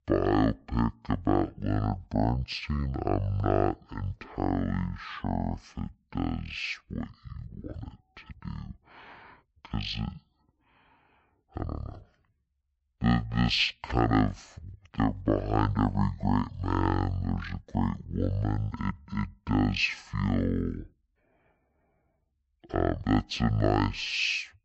biopic about Leonard Bernstein, I'm not entirely sure if it does what you want it to do. Because it, I don't know. The, this kind of, "There behind every great man, there's a great woman." It it does feel. Um, that's a nice